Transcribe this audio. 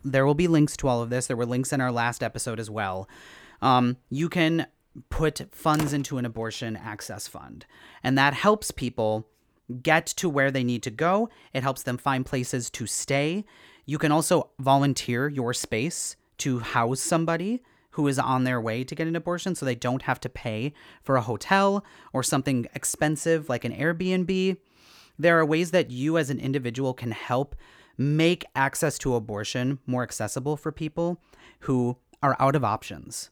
there will be links to all of this. There were links in our last episode as well. Um, you can put funds into an abortion access fund, and that helps people get to where they need to go. It helps them find places to stay. You can also volunteer your space to house somebody who is on their way to get an abortion so they don't have to pay for a hotel or something expensive like an Airbnb. There are ways that you as an individual can help. Make access to abortion more accessible for people who are out of options.